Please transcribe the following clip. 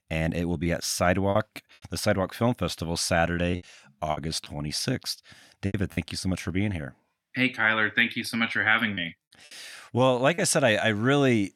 and it will be at Sidewalk, the Sidewalk Film Festival, Saturday, August 26th. David, thank you so much for being here. Hey Kyler, thank you so much for having me. Well, like I said, I, I really,